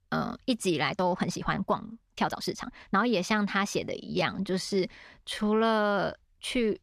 呃、一直以来都很喜欢逛跳蚤市场，然后也像他写的一样，就是除了去